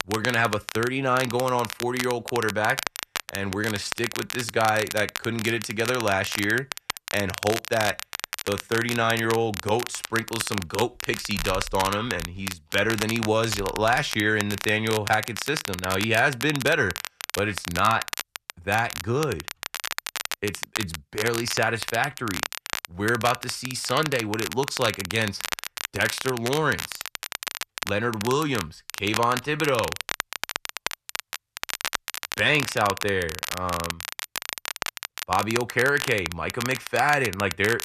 we're going to have a 39 going on 40 year old quarterback, and we're going to stick with this guy that couldn't get it together last year, and hope that the 39 year old goat sprinkles some goat pixie dust on him, and he's better than he was last year in Nathaniel Hackett's system. Now he has been better, but it's not that good. It's it's barely satisfactory. We're about to see Sunday what it looks like against Dexter Lawrence, Leonard Williams, Kayvon Thibodeau, Banks out there, um, Bobby O'Karake, Micah McFadden. Like they're